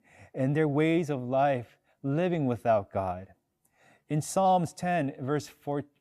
and their ways of life living without God. In Psalms 10, verse 4,